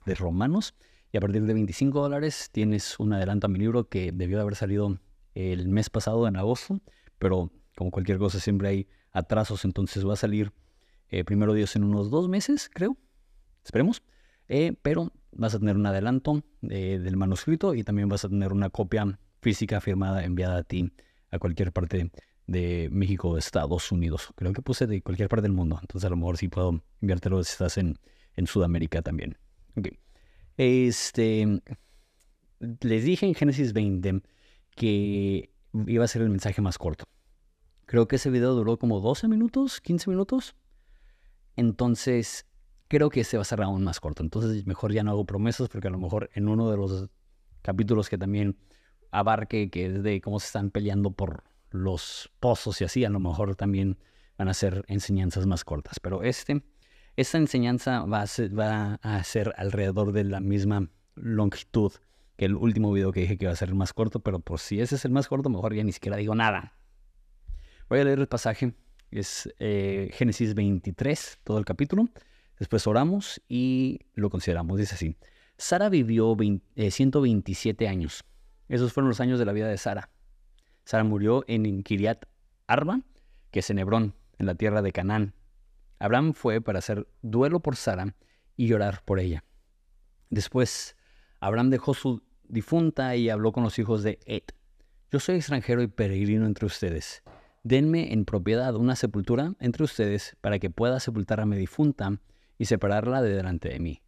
de Romanos. Y a partir de 25 dólares tienes un adelanto a mi libro que debió de haber salido el mes pasado, en agosto. Pero como cualquier cosa siempre hay atrasos, entonces va a salir eh, primero Dios en unos dos meses, creo. Esperemos. Eh, pero vas a tener un adelanto eh, del manuscrito y también vas a tener una copia física firmada, enviada a ti, a cualquier parte. De México, Estados Unidos. Creo que puse de cualquier parte del mundo. Entonces, a lo mejor sí puedo enviártelo si estás en, en Sudamérica también. Ok. Este. Les dije en Génesis 20 que iba a ser el mensaje más corto. Creo que ese video duró como 12 minutos, 15 minutos. Entonces, creo que ese va a ser aún más corto. Entonces, mejor ya no hago promesas porque a lo mejor en uno de los capítulos que también abarque, que es de cómo se están peleando por los pozos y así, a lo mejor también van a ser enseñanzas más cortas pero este, esta enseñanza va a ser, va a ser alrededor de la misma longitud que el último video que dije que iba a ser el más corto, pero por si ese es el más corto mejor ya ni siquiera digo nada voy a leer el pasaje es eh, Génesis 23 todo el capítulo, después oramos y lo consideramos, dice así Sara vivió 20, eh, 127 años esos fueron los años de la vida de Sara Sara murió en Kiriat Arba, que es en Hebrón, en la tierra de Canaán. Abraham fue para hacer duelo por Sara y llorar por ella. Después Abraham dejó su difunta y habló con los hijos de Ed. Yo soy extranjero y peregrino entre ustedes. Denme en propiedad una sepultura entre ustedes, para que pueda sepultar a mi difunta y separarla de delante de mí.